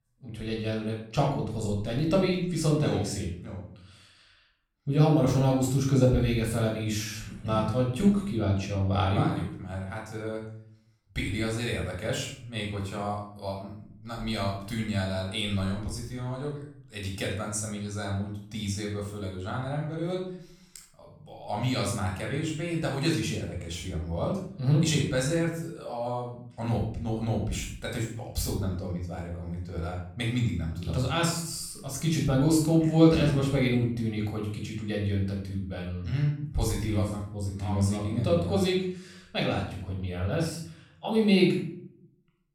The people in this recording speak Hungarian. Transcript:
úgyhogy egyelőre csak ott hozott ennyit, ami viszont Jó. elég szép. Jó. Ugye hamarosan augusztus közepe vége fele mi is uh-huh. láthatjuk, kíváncsian várjuk. várjuk mert hát Pili azért érdekes, még hogyha a, a, na, mi a tűnjellel én nagyon pozitívan vagyok, egyik kedvencem így az elmúlt tíz évből, főleg a zsáner emberről. Ami az már kevésbé, de hogy az is érdekes film volt, uh-huh. és épp ezért a, a NOP no, nope is, tehát hogy abszolút nem tudom, mit várjak amúgy tőle. Még mindig nem tudom. Hát az, az az kicsit megosztóbb volt, ez most megint úgy tűnik, hogy kicsit egyöntetűbben uh-huh. pozitívabbnak pozitív am- mag- pozitív mutatkozik. Meglátjuk, hogy milyen lesz. Ami még